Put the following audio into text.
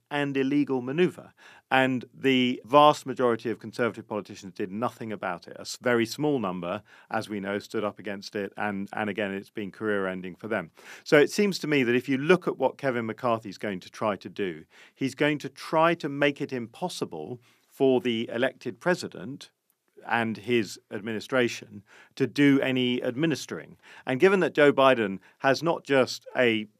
and illegal maneuver. and the vast majority of conservative politicians did nothing about it. a very small number, as we know, stood up against it. and, and again, it's been career-ending for them. so it seems to me that if you look at what kevin McCarthy's going to try to do, he's going to try to make it impossible for the elected president and his administration to do any administering and given that Joe Biden has not just a